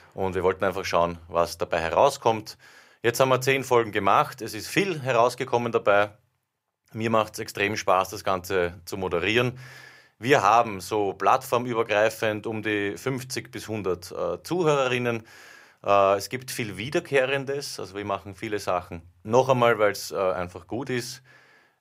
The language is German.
Und wir wollten einfach schauen, was dabei herauskommt. Jetzt haben wir zehn Folgen gemacht. Es ist viel herausgekommen dabei. Mir macht es extrem Spaß, das Ganze zu moderieren. Wir haben so plattformübergreifend um die 50 bis 100 äh, Zuhörerinnen. Äh, es gibt viel Wiederkehrendes, also wir machen viele Sachen noch einmal, weil es äh, einfach gut ist.